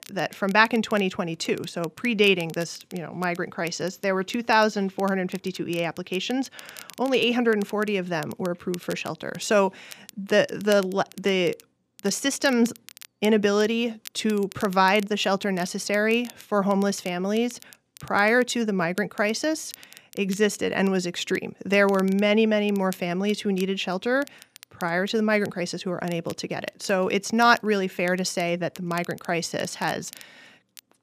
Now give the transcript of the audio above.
that from back in 2022 so predating this you know migrant crisis there were 2452 ea applications only 840 of them were approved for shelter so the the the, the, the system's inability to provide the shelter necessary for homeless families prior to the migrant crisis Existed and was extreme. There were many, many more families who needed shelter prior to the migrant crisis who were unable to get it. So it's not really fair to say that the migrant crisis has